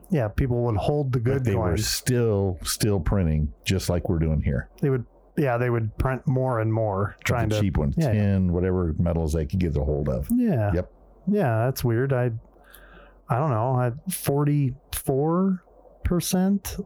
Yeah, people would hold the good but they coins. they were still still printing, just like we're doing here. They would. Yeah, they would print more and more. Trying like the cheap ones, yeah, 10, yeah. whatever metals they could get the a hold of. Yeah. Yep. Yeah, that's weird. I I don't know. I